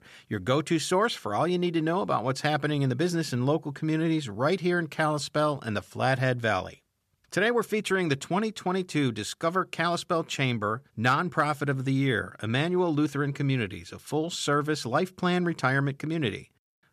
your go to source for all you need to know about what's happening in the business and local communities right here in Kalispell and the Flathead Valley. Today we're featuring the 2022 Discover Kalispell Chamber Nonprofit of the Year, Emanuel Lutheran Communities, a full service life plan retirement community.